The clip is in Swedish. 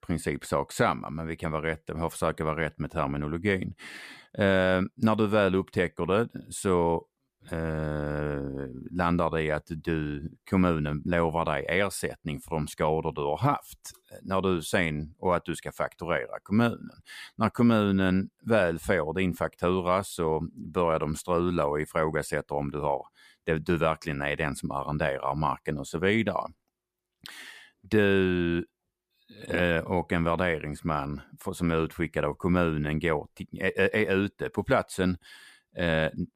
princip sak samma men vi kan vara rätta, vi har försöka vara rätt med terminologin. Eh, när du väl upptäcker det så Uh, landar det i att du, kommunen lovar dig ersättning för de skador du har haft. när du sen, Och att du ska fakturera kommunen. När kommunen väl får din faktura så börjar de strula och ifrågasätter om du har, det, du verkligen är den som arrenderar marken och så vidare. Du ja. uh, och en värderingsman som är utskickad av kommunen går t- är, är, är ute på platsen